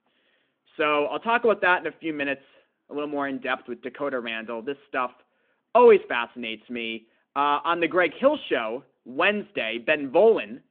So I'll talk about that in a few minutes, a little more in depth with Dakota Randall. This stuff always fascinates me. Uh, on the Greg Hill Show Wednesday, Ben Volen,